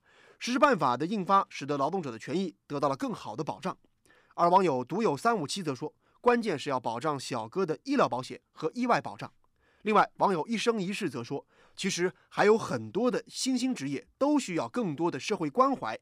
，实施办法的印发使得劳动者的权益得到了更好的保障。而网友独有三五七则说，关键是要保障小哥的医疗保险和意外保障。另外，网友一生一世则说，其实还有很多的新兴职业都需要更多的社会关怀